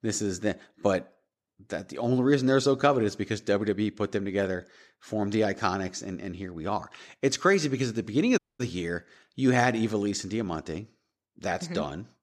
this is the, but that the only reason they're so coveted is because WWE put them together, formed the iconics, and, and here we are. It's crazy because at the beginning of the year, you had Eva and Diamante, that's mm-hmm. done.